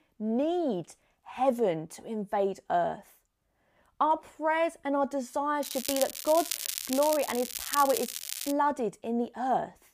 need heaven to invade earth. Our prayers and our desires should be that God's glory and his power is flooded in the earth.